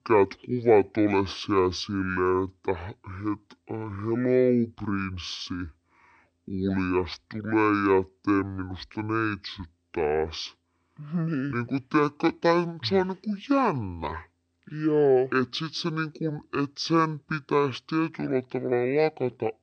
kuvat ole siellä silleen, että hello prinssi, uljas tulee ja tee minusta neitsyt taas. Niin. Niin te, tai se on niinku jännä. Mm. Et sit se niinku, et sen pitäisi tietyllä tavalla lakata